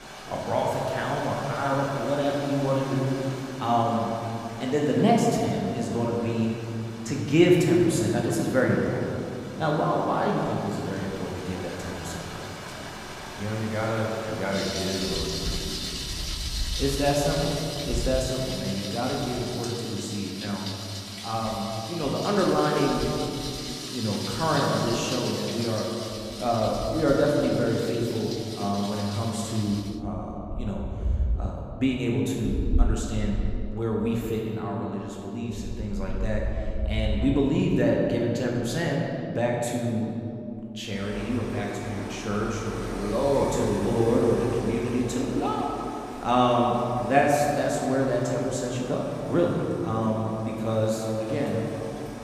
a roth account or ira whatever you want to do um, and then the next 10 is going to be to give 10% now this is very important now why, why do you think this is very important to give that 10% bro you know you gotta you gotta give in order to receive it's that simple it's that simple, man. You gotta give in order to receive. Now, um, you know the underlining, you know, current of this show, man. We are, uh we are definitely very faithful uh, when it comes to, uh, you know, uh being able to understand where we fit in our religious beliefs and things like that. And we believe that giving ten percent back to charity or back to your church or to the Lord, to the Lord or the community to the Lord um that's that's where that 10% should go really mm-hmm. um because again